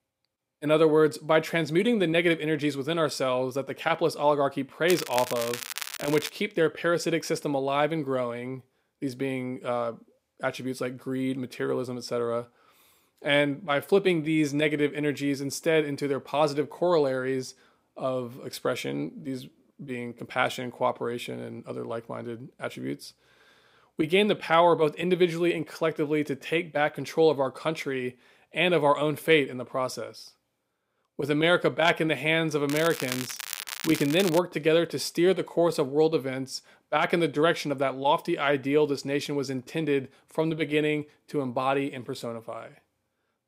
In other words, by transmuting the negative energies within ourselves that the capitalist oligarchy preys off of and which keep their parasitic system alive and growing, these being uh, attributes like greed, materialism, etc. And by flipping these negative energies instead into their positive corollaries of expression, these being compassion, cooperation, and other like minded attributes, we gain the power both individually and collectively to take back control of our country and of our own fate in the process. With America back in the hands of Americans, we can then work together to steer the course of world events back in the direction of that lofty ideal this nation was intended from the beginning to embody and personify